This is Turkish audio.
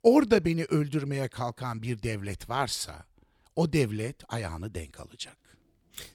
Orada beni öldürmeye kalkan bir devlet varsa o devlet ayağını denk alacak.